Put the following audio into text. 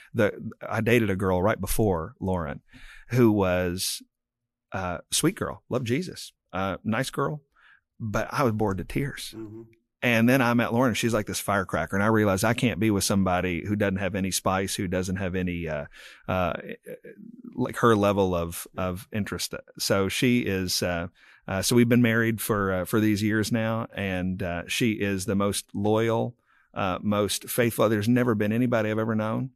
the I dated a girl right before Lauren, who was a uh, sweet girl, loved Jesus, a uh, nice girl, but I was bored to tears. Mm-hmm. And then I met Lauren, and she's like this firecracker. And I realized I can't be with somebody who doesn't have any spice, who doesn't have any uh, uh like her level of of interest. So she is. Uh, uh, so we've been married for uh, for these years now, and uh, she is the most loyal. Uh, most faithful. There's never been anybody I've ever known